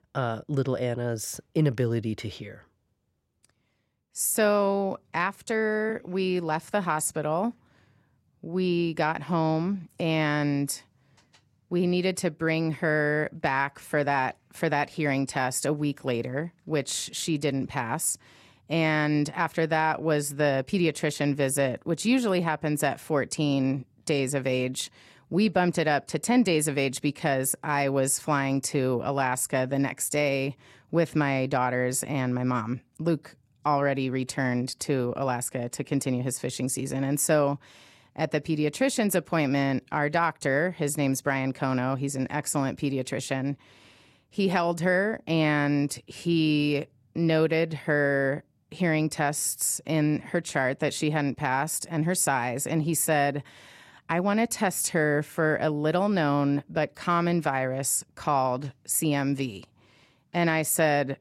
uh, little anna's inability to hear so after we left the hospital, we got home and we needed to bring her back for that, for that hearing test a week later, which she didn't pass. And after that was the pediatrician visit, which usually happens at 14 days of age. We bumped it up to 10 days of age because I was flying to Alaska the next day with my daughters and my mom, Luke. Already returned to Alaska to continue his fishing season. And so at the pediatrician's appointment, our doctor, his name's Brian Kono, he's an excellent pediatrician, he held her and he noted her hearing tests in her chart that she hadn't passed and her size. And he said, I want to test her for a little known but common virus called CMV. And I said,